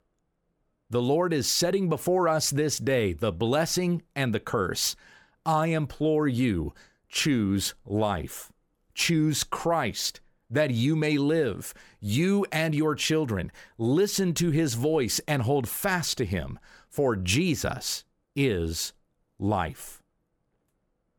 The Lord is setting before us this day the blessing and the curse. I implore you, choose life. Choose Christ that you may live. You and your children listen to his voice and hold fast to him, for Jesus is life.